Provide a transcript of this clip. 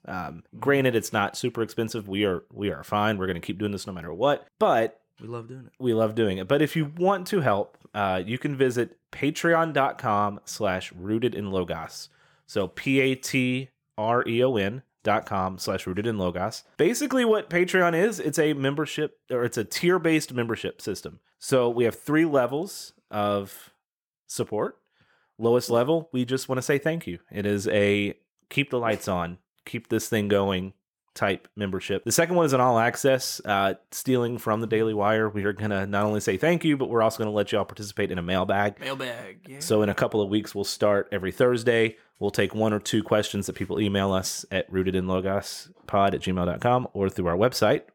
Um, granted, it's not super expensive. We are we are fine. We're going to keep doing this no matter what. But we love doing it. We love doing it. But if you want to help, uh, you can visit patreon.com/rootedinlogos. slash So P A T R E O N dot com slash rooted in logos basically what patreon is it's a membership or it's a tier based membership system so we have three levels of support lowest level we just want to say thank you it is a keep the lights on keep this thing going type membership. The second one is an all access uh stealing from the Daily Wire. We are gonna not only say thank you, but we're also gonna let you all participate in a mailbag. Mailbag. Yeah. So in a couple of weeks we'll start every Thursday. We'll take one or two questions that people email us at rootedinlogospod at gmail.com or through our website